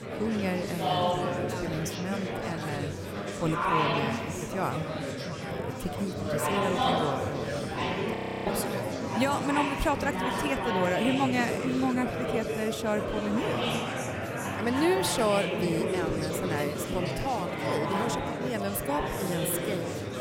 Sjunger eller spelar instrument eller håller på med... Inte vet jag. Teknikintresserad och kan gå och hålla på med någonting. Absolut. Ja, men om vi pratar aktiviteter då. då hur, många, hur många aktiviteter kör Polly nu? Ja, men nu kör vi en sån där spontan grej. Vi har köpt ett medlemskap i en skate